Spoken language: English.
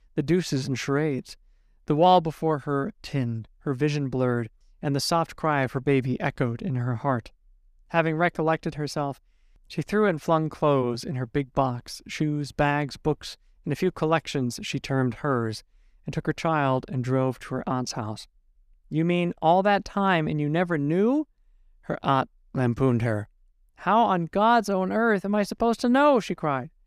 the deuces and charades. The wall before her tinned, her vision blurred, and the soft cry of her baby echoed in her heart. Having recollected herself, she threw and flung clothes in her big box, shoes, bags, books, and a few collections she termed hers, and took her child and drove to her aunt's house. "You mean all that time and you never knew?" her aunt lampooned her. "How on God's own earth am I supposed to know?" she cried.